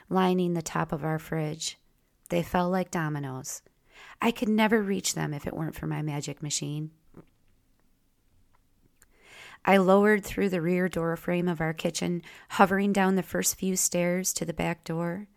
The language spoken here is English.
lining the top of our fridge. They fell like dominoes. I could never reach them if it weren't for my magic machine. I lowered through the rear door frame of our kitchen, hovering down the first few stairs to the back door.